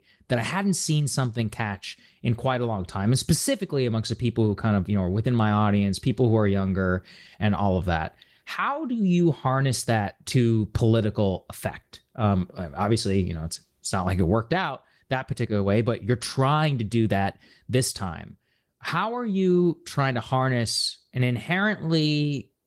that i hadn't seen something catch in quite a long time and specifically amongst the people who kind of you know are within my audience people who are younger and all of that how do you harness that to political effect um, obviously you know it's, it's not like it worked out that particular way but you're trying to do that this time how are you trying to harness an inherently